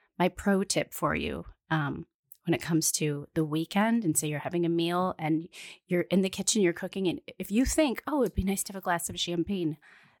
my pro tip for you Um when it comes to the weekend. And say so you're having a meal and you're in the kitchen, you're cooking. And if you think, oh, it'd be nice to have a glass of champagne,